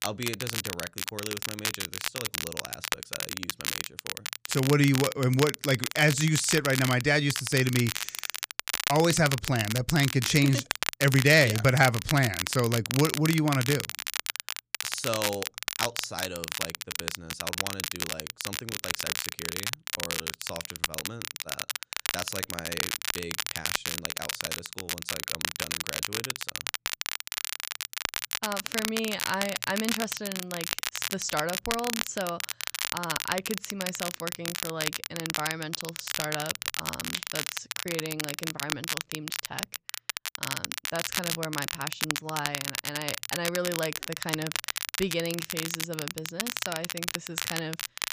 albeit it doesn't directly correlate with my major, there's still, like, little aspects that I use my major for. So what do you what, – and what – like, as you sit right now, my dad used to say to me, always have a plan. That plan can change every day, yeah. but have a plan. So, like, what, what do you want to do? So – outside of like the business i would want to do like something with like cybersecurity or software development that that's like my big passion like outside of school once like i'm done and graduated so uh, for me i i'm interested in like the startup world so uh, i could see myself working for like an environmental startup um, that's creating like environmental themed tech um, that's kind of where my passions lie and, and i and i really like the kind of beginning phases of a business so I think this is kind of